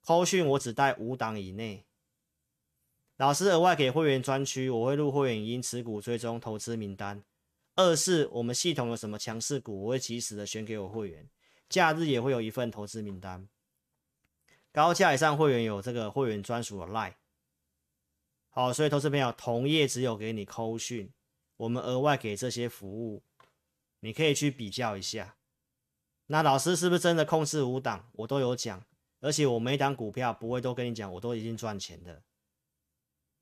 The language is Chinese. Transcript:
后续我只带五档以内。老师额外给会员专区，我会入会员因持股追踪投资名单。二是我们系统有什么强势股，我会及时的选给我会员。假日也会有一份投资名单。高价以上会员有这个会员专属的 line。好，所以投资朋友同业只有给你扣讯，我们额外给这些服务，你可以去比较一下。那老师是不是真的控制五档？我都有讲，而且我每档股票不会都跟你讲，我都已经赚钱的。